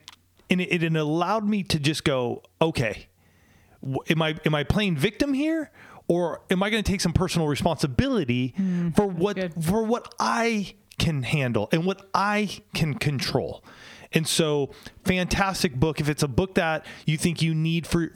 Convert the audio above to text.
and, it, and it, it allowed me to just go okay am i am i playing victim here or am i going to take some personal responsibility mm, for what good. for what i can handle and what i can control. And so fantastic book if it's a book that you think you need for